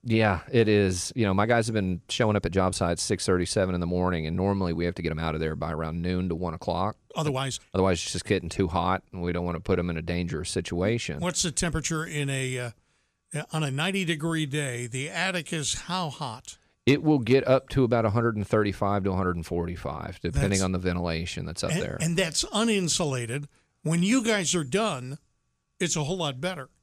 Yeah, it is. You know, my guys have been showing up at job sites six thirty seven in the morning, and normally we have to get them out of there by around noon to one o'clock. Otherwise. But, otherwise, it's just getting too hot, and we don't want to put them in a dangerous situation. What's the temperature in a uh, on a ninety degree day? The attic is how hot? It will get up to about one hundred and thirty five to one hundred and forty five, depending that's, on the ventilation that's up and, there, and that's uninsulated. When you guys are done. It's a whole lot better